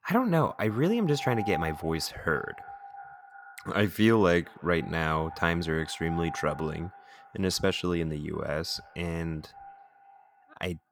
I don't know, I really am just trying to get my voice heard. I feel like right now times are extremely troubling and especially in the U S and I